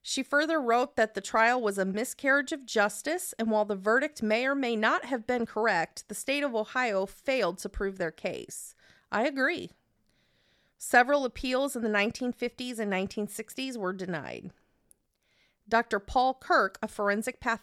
She further wrote that the trial was a miscarriage of justice, and while the verdict may or may not have been correct, the state of Ohio failed to prove their case. I agree. Several appeals in the 1950s and 1960s were denied. Dr. Paul Kirk, a forensic